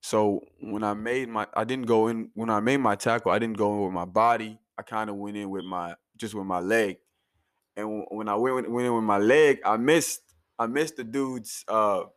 So when I made my, I didn't go in. When I made my tackle, I didn't go in with my body. I kind of went in with my, just with my leg. And when I went went in with my leg, I missed. I missed the dude's. I